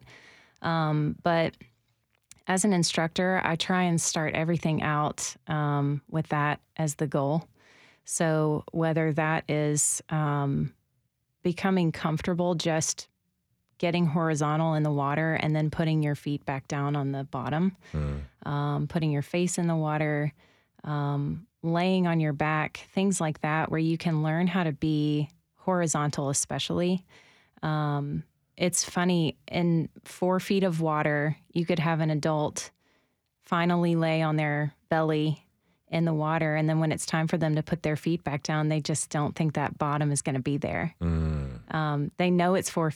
Um, but as an instructor, I try and start everything out um, with that as the goal. So whether that is um, becoming comfortable just Getting horizontal in the water and then putting your feet back down on the bottom, uh. um, putting your face in the water, um, laying on your back, things like that, where you can learn how to be horizontal, especially. Um, it's funny, in four feet of water, you could have an adult finally lay on their belly. In the water, and then when it's time for them to put their feet back down, they just don't think that bottom is going to be there. Mm. Um, they know it's four